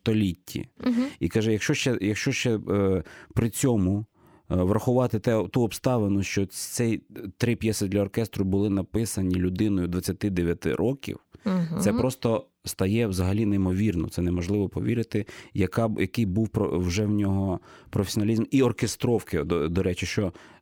Uh-huh. І каже, якщо ще, якщо ще е, при цьому. Врахувати те ту обставину, що ці три п'єси для оркестру були написані людиною 29 років. Угу. Це просто стає взагалі неймовірно. Це неможливо повірити, яка який був вже в нього професіоналізм і оркестровки. До, до речі, що